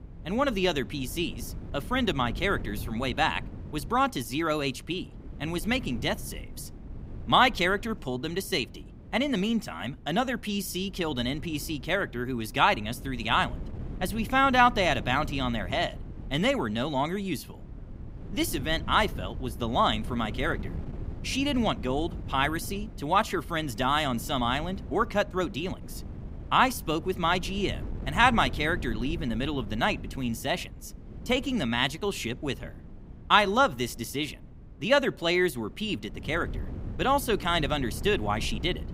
and one of the other PCs, a friend of my character's from way back, was brought to zero HP and was making death saves. My character pulled them to safety, and in the meantime, another PC killed an NPC character who was guiding us through the island, as we found out they had a bounty on their head and they were no longer useful. This event, I felt, was the line for my character. She didn't want gold, piracy, to watch her friends die on some island, or cutthroat dealings. I spoke with my GM and had my character leave in the middle of the night between sessions, taking the magical ship with her. I love this decision. The other players were peeved at the character, but also kind of understood why she did it.